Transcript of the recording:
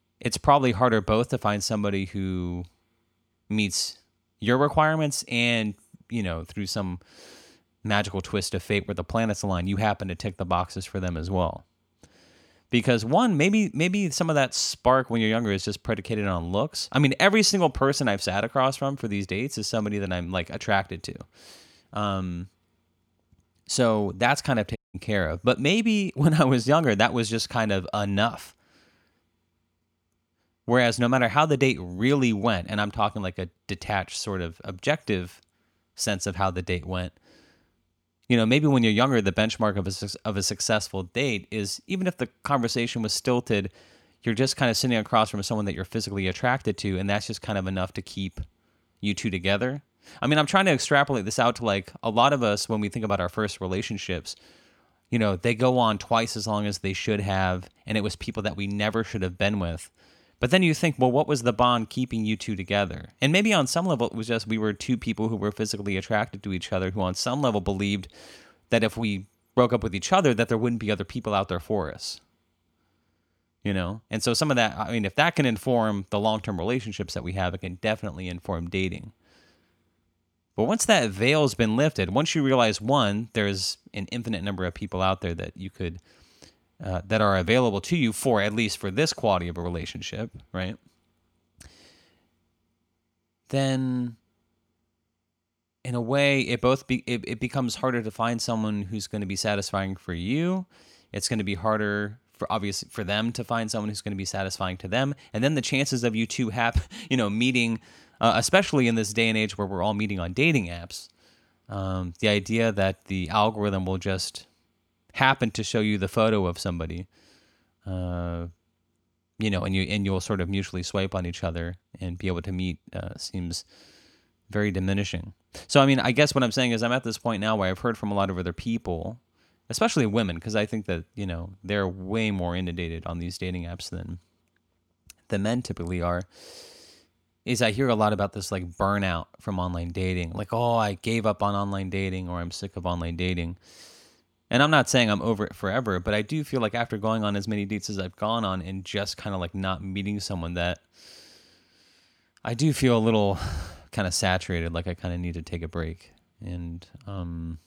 it's probably harder both to find somebody who meets your requirements and you know through some Magical twist of fate where the planets align—you happen to tick the boxes for them as well. Because one, maybe, maybe some of that spark when you're younger is just predicated on looks. I mean, every single person I've sat across from for these dates is somebody that I'm like attracted to. Um, so that's kind of taken care of. But maybe when I was younger, that was just kind of enough. Whereas, no matter how the date really went, and I'm talking like a detached, sort of objective sense of how the date went. You know, maybe when you're younger, the benchmark of a, su- of a successful date is even if the conversation was stilted, you're just kind of sitting across from someone that you're physically attracted to. And that's just kind of enough to keep you two together. I mean, I'm trying to extrapolate this out to like a lot of us when we think about our first relationships, you know, they go on twice as long as they should have. And it was people that we never should have been with. But then you think, well, what was the bond keeping you two together? And maybe on some level, it was just we were two people who were physically attracted to each other, who on some level believed that if we broke up with each other, that there wouldn't be other people out there for us. You know? And so some of that, I mean, if that can inform the long term relationships that we have, it can definitely inform dating. But once that veil's been lifted, once you realize, one, there's an infinite number of people out there that you could. Uh, that are available to you for at least for this quality of a relationship right then in a way it both be it, it becomes harder to find someone who's going to be satisfying for you it's going to be harder for obvious for them to find someone who's going to be satisfying to them and then the chances of you two hap you know meeting uh, especially in this day and age where we're all meeting on dating apps um, the idea that the algorithm will just happen to show you the photo of somebody uh, you know and you and you'll sort of mutually swipe on each other and be able to meet uh, seems very diminishing so i mean i guess what i'm saying is i'm at this point now where i've heard from a lot of other people especially women because i think that you know they're way more inundated on these dating apps than the men typically are is i hear a lot about this like burnout from online dating like oh i gave up on online dating or i'm sick of online dating and I'm not saying I'm over it forever, but I do feel like after going on as many dates as I've gone on and just kind of like not meeting someone that I do feel a little kind of saturated like I kind of need to take a break and um